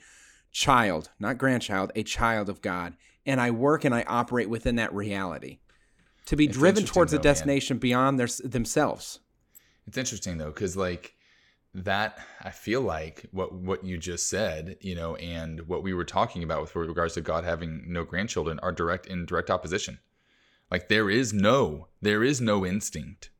child, not grandchild, a child of God and I work and I operate within that reality to be it's driven towards a destination beyond their, themselves it's interesting though because like that i feel like what what you just said you know and what we were talking about with regards to god having no grandchildren are direct in direct opposition like there is no there is no instinct